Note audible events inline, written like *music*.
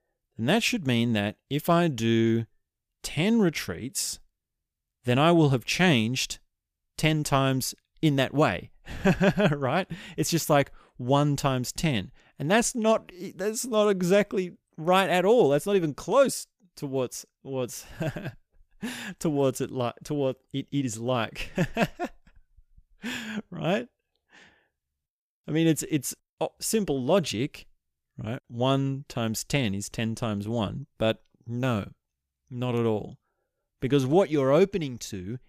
then that should mean that if I do ten retreats, then I will have changed ten times in that way *laughs* right It's just like one times ten, and that's not that's not exactly right at all. that's not even close to what's what's *laughs* towards it like to what it is like *laughs* right? I mean it's it's simple logic right 1 times ten is 10 times one, but no, not at all. because what you're opening to